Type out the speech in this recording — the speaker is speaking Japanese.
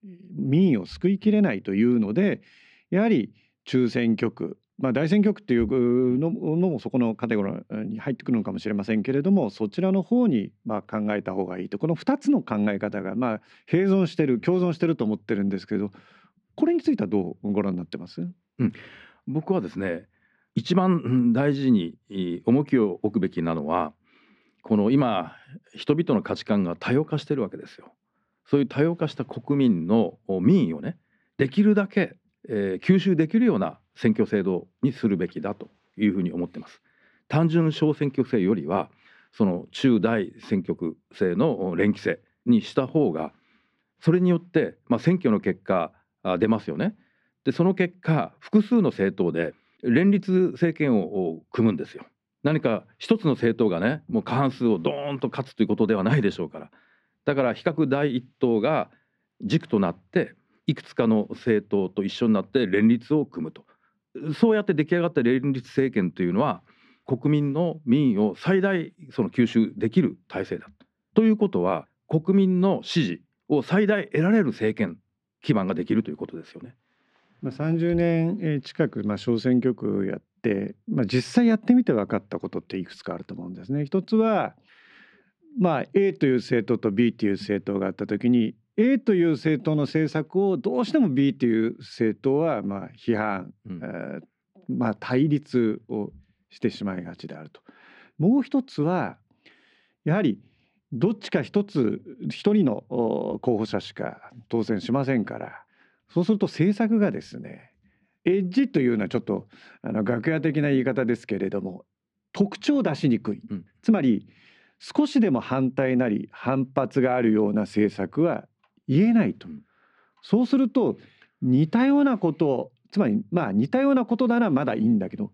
民意を救いきれないというのでやはり中選挙区まあ大選挙区っていうのもそこのカテゴリーに入ってくるのかもしれませんけれども、そちらの方にまあ考えた方がいいと。この二つの考え方がまあ併存してる共存してると思ってるんですけど。これについてはどうご覧になってます、うん。僕はですね、一番大事に重きを置くべきなのは。この今人々の価値観が多様化してるわけですよ。そういう多様化した国民の民意をね、できるだけ。えー、吸収できるような選挙制度にするべきだというふうに思っています。単純小選挙制よりは、その中大選挙区制の連起制にした方が、それによってまあ選挙の結果、出ますよね。で、その結果、複数の政党で連立政権を組むんですよ。何か一つの政党がね、もう過半数をドーンと勝つということではないでしょうから。だから比較第一党が軸となって。いくつかの政党と一緒になって連立を組むと、そうやって出来上がった連立政権というのは国民の民意を最大その吸収できる体制だったということは、国民の支持を最大得られる政権基盤ができるということですよね。ま30年近くま小選挙区をやって、まあ実際やってみて分かったことっていくつかあると思うんですね。一つはまあ、A という政党と B という政党があったときに。A という政党の政策をどうしても B という政党はまあ批判、うんまあ、対立をしてしまいがちであるともう一つはやはりどっちか一つ一人の候補者しか当選しませんからそうすると政策がですねエッジというのはちょっとあの楽屋的な言い方ですけれども特徴を出しにくい、うん、つまり少しでも反対なり反発があるような政策は言えないというそうすると似たようなことつまりまあ似たようなことならまだいいんだけど